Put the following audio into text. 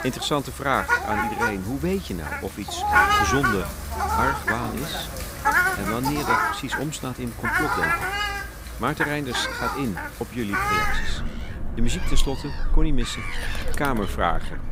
Interessante vraag aan iedereen: hoe weet je nou of iets gezonde argwaan is en wanneer dat precies omslaat in complotdenken? Maarten Reinders gaat in op jullie reacties. De muziek tenslotte kon je missen: Kamervragen.